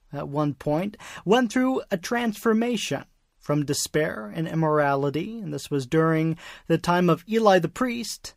at one point, went through a transformation from despair and immorality. And this was during the time of Eli the priest.